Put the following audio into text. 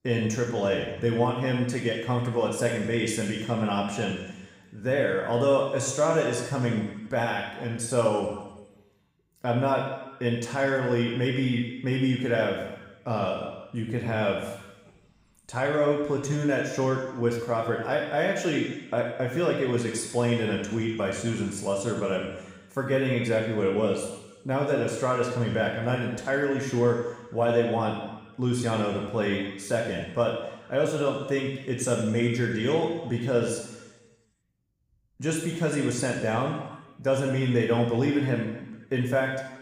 in AAA. They want him to get comfortable at second base and become an option there, although Estrada is coming back and so I'm not entirely maybe maybe you could have uh, you could have, Tyro platoon at short with Crawford. I, I actually I, I feel like it was explained in a tweet by Susan Slusser, but I'm forgetting exactly what it was. Now that Estrada's coming back, I'm not entirely sure why they want Luciano to play second, but I also don't think it's a major deal because just because he was sent down doesn't mean they don't believe in him. In fact,